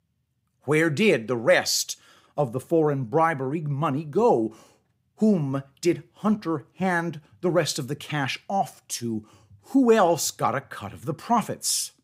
Where did the rest of the foreign bribery money go? Whom did Hunter hand the rest of the cash off to? Who else got a cut of the profits?